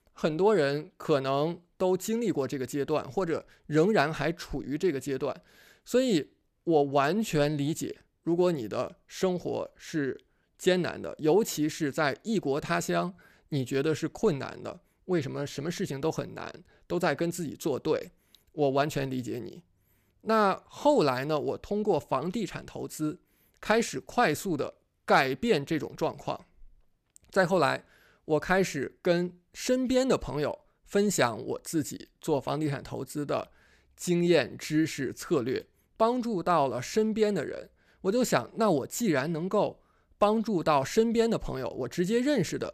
很多人可能都经历过这个阶段，或者仍然还处于这个阶段，所以我完全理解。如果你的生活是艰难的，尤其是在异国他乡，你觉得是困难的，为什么什么事情都很难，都在跟自己作对？我完全理解你。那后来呢？我通过房地产投资。开始快速地改变这种状况。再后来，我开始跟身边的朋友分享我自己做房地产投资的经验、知识、策略，帮助到了身边的人。我就想，那我既然能够帮助到身边的朋友，我直接认识的